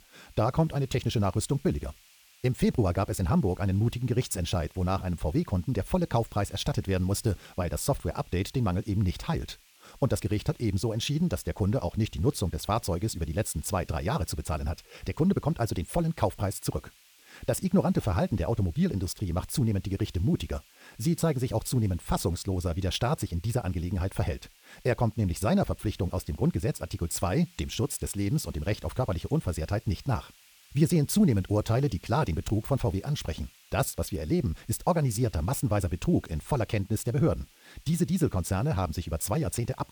Da kommt eine technische Nachrüstung billiger. Im Februar gab es in Hamburg einen mutigen Gerichtsentscheid, wonach einem VW-Kunden der volle Kaufpreis erstattet werden musste, weil das Software-Update den Mangel eben nicht heilt. Und das Gericht hat ebenso entschieden, dass der Kunde auch nicht die Nutzung des Fahrzeuges über die letzten zwei, drei Jahre zu bezahlen hat, der Kunde bekommt also den vollen Kaufpreis zurück. Das ignorante Verhalten der Automobilindustrie macht zunehmend die Gerichte mutiger. Sie zeigen sich auch zunehmend fassungsloser, wie der Staat sich in dieser Angelegenheit verhält. Er kommt nämlich seiner Verpflichtung aus dem Grundgesetz Artikel 2, dem Schutz des Lebens und dem Recht auf körperliche Unversehrtheit, nicht nach. Wir sehen zunehmend Urteile, die klar den Betrug von VW ansprechen. Das, was wir erleben, ist organisierter, massenweiser Betrug in voller Kenntnis der Behörden. Diese Dieselkonzerne haben sich über zwei Jahrzehnte